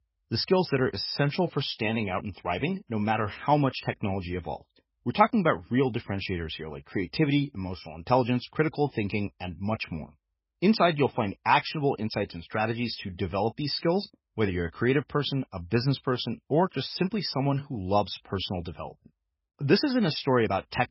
the skills that are essential for standing out and thriving, no matter how much technology evolves. We're talking about real differentiators here like creativity, emotional intelligence, critical thinking, and much more. Inside, you'll find actionable insights and strategies to develop these skills, whether you're a creative person, a business person, or just simply someone who loves personal development. This isn't a story about tech